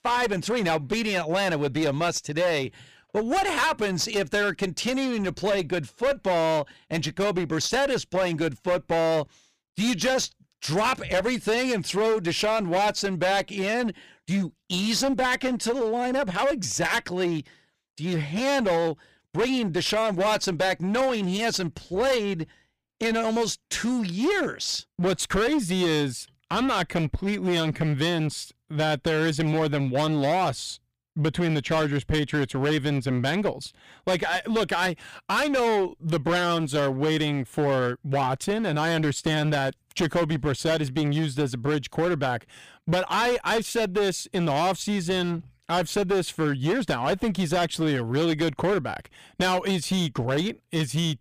five and three. Now, beating Atlanta would be a must today. But what happens if they're continuing to play good football and Jacoby Brissett is playing good football? Do you just drop everything and throw Deshaun Watson back in? Do you ease him back into the lineup? How exactly do you handle bringing Deshaun Watson back knowing he hasn't played in almost two years? What's crazy is. I'm not completely unconvinced that there isn't more than one loss between the Chargers, Patriots, Ravens, and Bengals. Like I, look, I I know the Browns are waiting for Watson and I understand that Jacoby Brissett is being used as a bridge quarterback, but I, I've said this in the offseason. I've said this for years now. I think he's actually a really good quarterback. Now, is he great? Is he